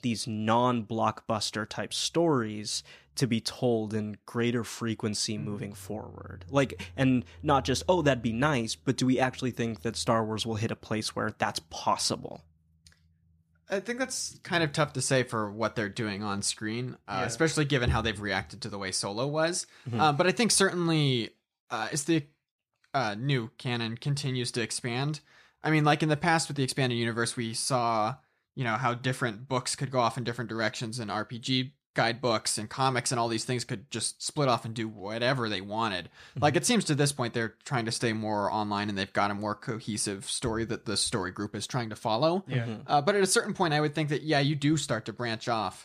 these non blockbuster type stories to be told in greater frequency moving forward? Like, and not just, oh, that'd be nice, but do we actually think that Star Wars will hit a place where that's possible? i think that's kind of tough to say for what they're doing on screen uh, yeah. especially given how they've reacted to the way solo was mm-hmm. uh, but i think certainly uh, as the uh, new canon continues to expand i mean like in the past with the expanded universe we saw you know how different books could go off in different directions in rpg Guidebooks and comics and all these things could just split off and do whatever they wanted. Mm-hmm. Like it seems to this point, they're trying to stay more online and they've got a more cohesive story that the story group is trying to follow. Yeah. Uh, but at a certain point, I would think that, yeah, you do start to branch off